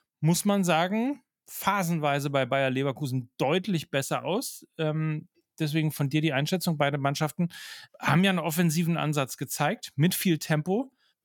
muss man sagen, phasenweise bei Bayer Leverkusen deutlich besser aus. Deswegen von dir die Einschätzung. Beide Mannschaften haben ja einen offensiven Ansatz gezeigt mit viel Tempo.